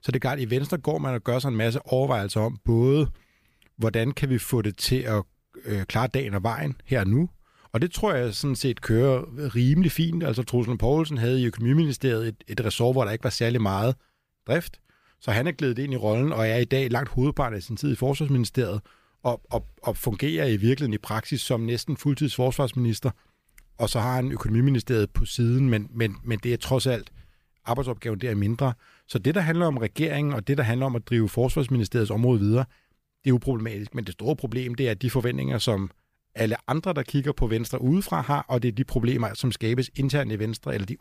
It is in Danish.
Så det gør, at i Venstre går man og gør sig en masse overvejelser om både, hvordan kan vi få det til at klare dagen og vejen her og nu. Og det tror jeg sådan set kører rimelig fint. Altså Trudselen Poulsen havde i økonomiministeriet et, et resort, hvor der ikke var særlig meget drift. Så han er glædet ind i rollen, og er i dag langt hovedparten af sin tid i forsvarsministeriet, og, og, og fungerer i virkeligheden i praksis som næsten fuldtids forsvarsminister. Og så har han økonomiministeriet på siden, men, men, men det er trods alt arbejdsopgaven der er mindre. Så det, der handler om regeringen, og det, der handler om at drive forsvarsministeriets område videre, det er uproblematisk, men det store problem det er de forventninger, som alle andre, der kigger på venstre udefra, har, og det er de problemer, som skabes internt i venstre, eller de